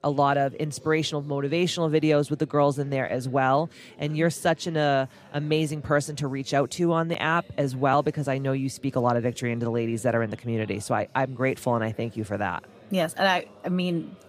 a lot of inspirational, motivational videos with the girls in there as well. And you're such an uh, amazing person to reach out to on the app as well because I know you speak a lot of victory into the ladies that are in the community. So I'm grateful and I thank you for that yes and i i mean